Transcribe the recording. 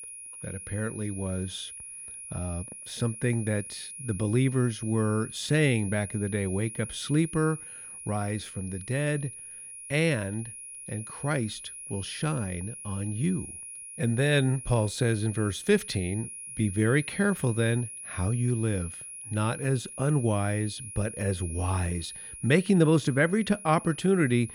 That apparently was uh, something that the believers were saying back in the day wake up sleeper rise from the dead and and christ will shine on you. and then paul says in verse fifteen be very careful then how you live not as unwise but as wise making the most of every t- opportunity